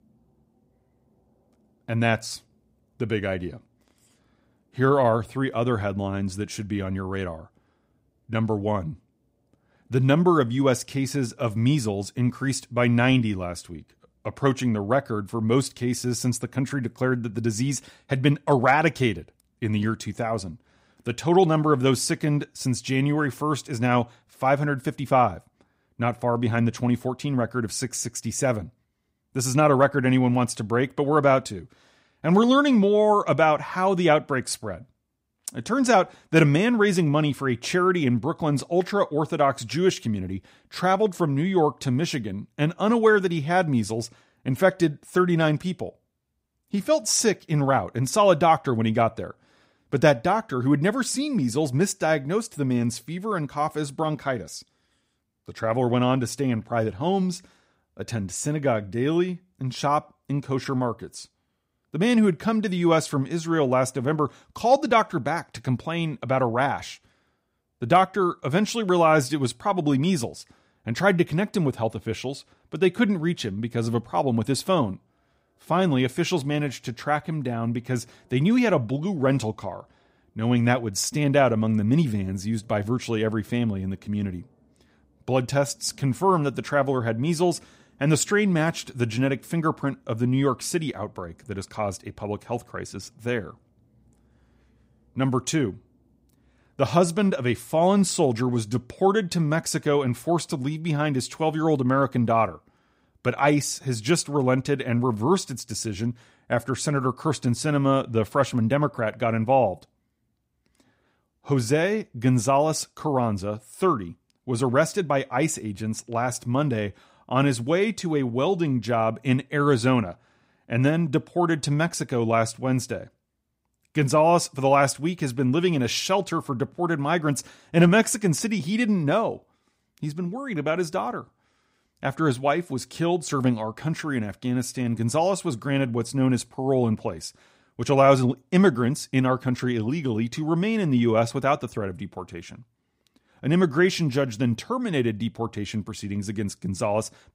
And that's the big idea. Here are three other headlines that should be on your radar. Number one The number of U.S. cases of measles increased by 90 last week, approaching the record for most cases since the country declared that the disease had been eradicated. In the year 2000. The total number of those sickened since January 1st is now 555, not far behind the 2014 record of 667. This is not a record anyone wants to break, but we're about to. And we're learning more about how the outbreak spread. It turns out that a man raising money for a charity in Brooklyn's ultra Orthodox Jewish community traveled from New York to Michigan and, unaware that he had measles, infected 39 people. He felt sick en route and saw a doctor when he got there. But that doctor, who had never seen measles, misdiagnosed the man's fever and cough as bronchitis. The traveler went on to stay in private homes, attend synagogue daily, and shop in kosher markets. The man who had come to the U.S. from Israel last November called the doctor back to complain about a rash. The doctor eventually realized it was probably measles and tried to connect him with health officials, but they couldn't reach him because of a problem with his phone. Finally, officials managed to track him down because they knew he had a blue rental car, knowing that would stand out among the minivans used by virtually every family in the community. Blood tests confirmed that the traveler had measles, and the strain matched the genetic fingerprint of the New York City outbreak that has caused a public health crisis there. Number two The husband of a fallen soldier was deported to Mexico and forced to leave behind his 12 year old American daughter. But ICE has just relented and reversed its decision after Senator Kirsten Sinema, the freshman Democrat, got involved. Jose Gonzalez Carranza, 30, was arrested by ICE agents last Monday on his way to a welding job in Arizona and then deported to Mexico last Wednesday. Gonzalez, for the last week, has been living in a shelter for deported migrants in a Mexican city he didn't know. He's been worried about his daughter. After his wife was killed serving our country in Afghanistan, Gonzalez was granted what's known as parole in place, which allows immigrants in our country illegally to remain in the U.S. without the threat of deportation. An immigration judge then terminated deportation proceedings against Gonzalez